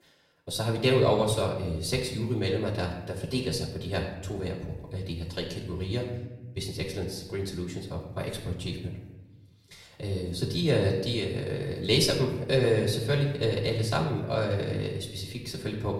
og så har vi derudover så uh, seks jury medlemmer, der der fordeler sig på de her to vær på uh, de her tre kategorier, Business Excellence, Green Solutions og, og Export Achievement. Så de, de læser dem selvfølgelig alle sammen og specifikt selvfølgelig på,